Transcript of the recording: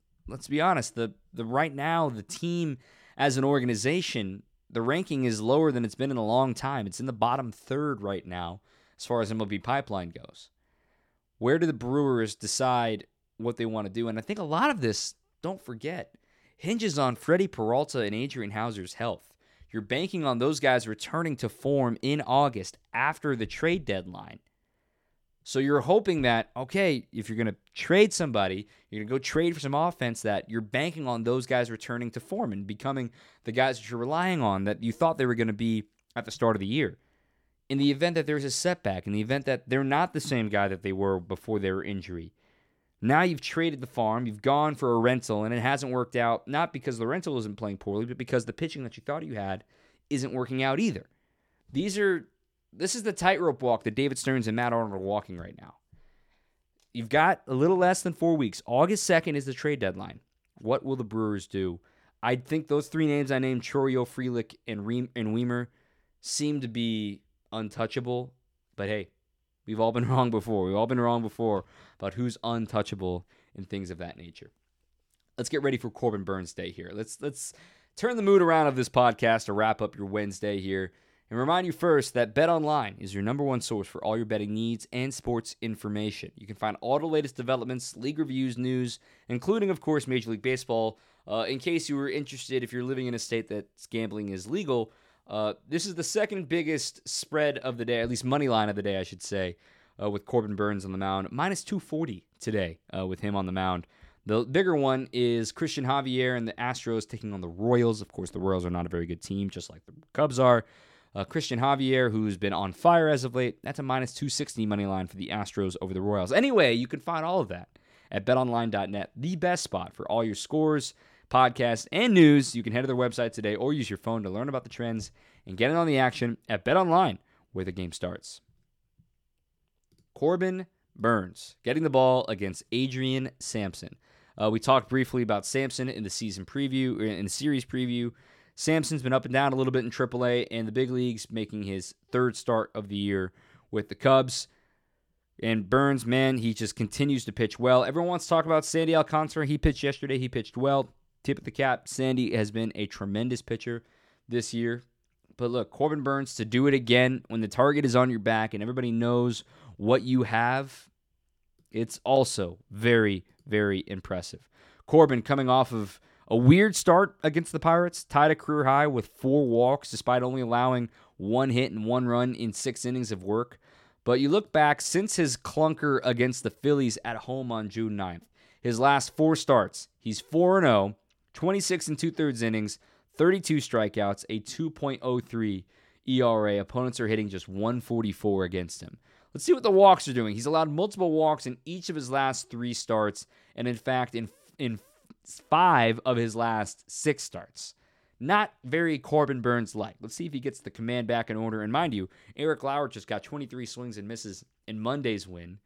let's be honest, the the right now the team as an organization, the ranking is lower than it's been in a long time. It's in the bottom third right now, as far as MLB pipeline goes. Where do the brewers decide what they want to do? And I think a lot of this, don't forget, hinges on Freddie Peralta and Adrian Hauser's health. You're banking on those guys returning to form in August after the trade deadline. So, you're hoping that, okay, if you're going to trade somebody, you're going to go trade for some offense that you're banking on those guys returning to form and becoming the guys that you're relying on that you thought they were going to be at the start of the year. In the event that there's a setback, in the event that they're not the same guy that they were before their injury, now you've traded the farm, you've gone for a rental, and it hasn't worked out, not because the rental isn't playing poorly, but because the pitching that you thought you had isn't working out either. These are. This is the tightrope walk that David Stearns and Matt Arnold are walking right now. You've got a little less than four weeks. August second is the trade deadline. What will the Brewers do? i think those three names I named—Chorio, Freelick, and, Re- and Weimer—seem to be untouchable. But hey, we've all been wrong before. We've all been wrong before about who's untouchable and things of that nature. Let's get ready for Corbin Burns Day here. Let's let's turn the mood around of this podcast to wrap up your Wednesday here. And remind you first that Bet Online is your number one source for all your betting needs and sports information. You can find all the latest developments, league reviews, news, including, of course, Major League Baseball. Uh, in case you were interested, if you're living in a state that gambling is legal, uh, this is the second biggest spread of the day, at least money line of the day, I should say, uh, with Corbin Burns on the mound. Minus 240 today uh, with him on the mound. The bigger one is Christian Javier and the Astros taking on the Royals. Of course, the Royals are not a very good team, just like the Cubs are. Uh, Christian Javier, who's been on fire as of late. That's a minus 260 money line for the Astros over the Royals. Anyway, you can find all of that at betonline.net, the best spot for all your scores, podcasts, and news. You can head to their website today or use your phone to learn about the trends and get in on the action at betonline where the game starts. Corbin Burns getting the ball against Adrian Sampson. Uh, we talked briefly about Sampson in the season preview, in the series preview. Samson's been up and down a little bit in AAA and the big leagues, making his third start of the year with the Cubs. And Burns, man, he just continues to pitch well. Everyone wants to talk about Sandy Alcantara. He pitched yesterday. He pitched well. Tip of the cap, Sandy has been a tremendous pitcher this year. But look, Corbin Burns, to do it again when the target is on your back and everybody knows what you have, it's also very, very impressive. Corbin coming off of. A weird start against the Pirates, tied a career high with four walks despite only allowing one hit and one run in six innings of work. But you look back, since his clunker against the Phillies at home on June 9th, his last four starts, he's 4-0, and 26 and two-thirds innings, 32 strikeouts, a 2.03 ERA. Opponents are hitting just 144 against him. Let's see what the walks are doing. He's allowed multiple walks in each of his last three starts. And in fact, in four, in Five of his last six starts. Not very Corbin Burns like. Let's see if he gets the command back in order. And mind you, Eric Lauer just got 23 swings and misses in Monday's win.